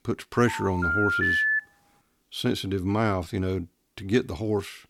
puts pressure on the horse's sensitive mouth, you know, to get the horse